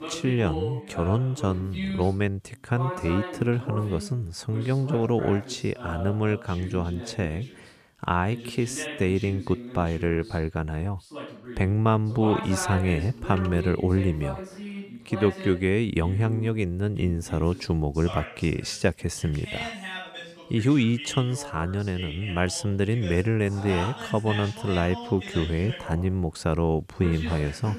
결혼 전 로맨틱한 데이트를 하는 것은 성경적으로 옳지 않음을 강조한 책 I Kiss Dating Goodbye를 발간하여 백만 부 이상의 판매를 올리며 기독교계의 영향력 있는 인사로 주목을 받기 시작했습니다. 이후 2004년에는 말씀드린 메릴랜드의 커버넌트 라이프 교회 단임 목사로 부임하여서